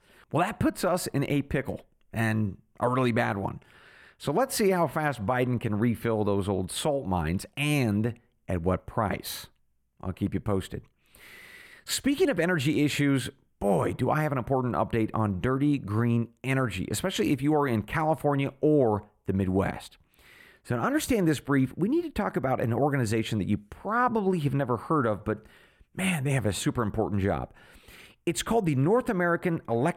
well, that puts us in a pickle and a really bad one. So let's see how fast Biden can refill those old salt mines and at what price. I'll keep you posted. Speaking of energy issues, boy, do I have an important update on dirty green energy, especially if you are in California or the Midwest. So to understand this brief, we need to talk about an organization that you probably have never heard of, but man, they have a super important job. It's called the North American